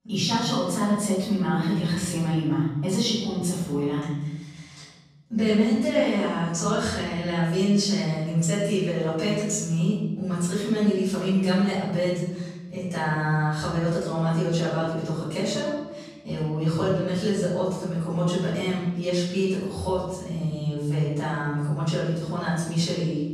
אישה שרוצה לצאת ממערכת יחסים אלימה, איזה שיקום צפוי לה? באמת, הצורך להבין שנמצאתי ולרפא את עצמי, הוא מצריך ממני לפעמים גם לאבד את החוויות הטראומטיות שעברתי בתוך הקשר. הוא יכול באמת לזהות את המקומות שבהם יש בי את הכוחות ואת המקומות של הביטחון העצמי שלי,